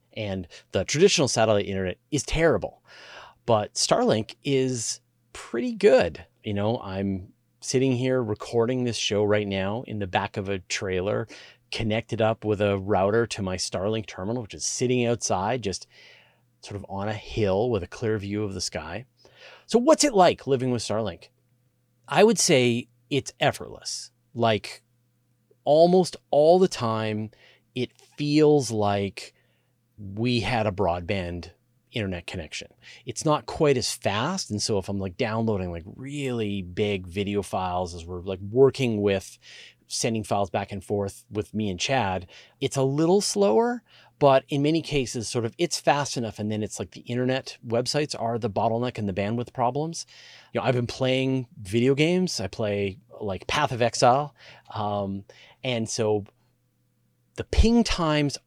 and the traditional satellite internet is terrible. but Starlink is, Pretty good. You know, I'm sitting here recording this show right now in the back of a trailer, connected up with a router to my Starlink terminal, which is sitting outside just sort of on a hill with a clear view of the sky. So, what's it like living with Starlink? I would say it's effortless. Like, almost all the time, it feels like we had a broadband. Internet connection. It's not quite as fast. And so if I'm like downloading like really big video files as we're like working with sending files back and forth with me and Chad, it's a little slower. But in many cases, sort of it's fast enough. And then it's like the internet websites are the bottleneck and the bandwidth problems. You know, I've been playing video games. I play like Path of Exile. Um, and so the ping times